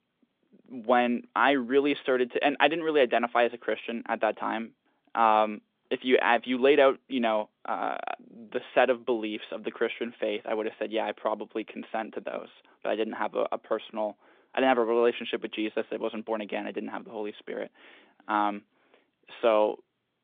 when I really started to. And I didn't really identify as a Christian at that time. Um, if you if you laid out you know uh, the set of beliefs of the Christian faith, I would have said, yeah, I probably consent to those. But I didn't have a, a personal, I didn't have a relationship with Jesus. I wasn't born again. I didn't have the Holy Spirit. Um, so,